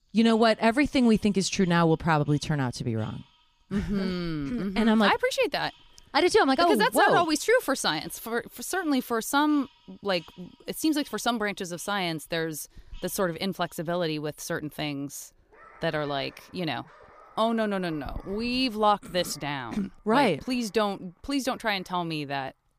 you know what everything we think is true now will probably turn out to be wrong mm-hmm. mm-hmm. and i'm like i appreciate that i do too i'm like because oh, that's whoa. not always true for science for, for certainly for some like it seems like for some branches of science there's this sort of inflexibility with certain things that are like you know oh no no no no we've locked this down right like, please don't please don't try and tell me that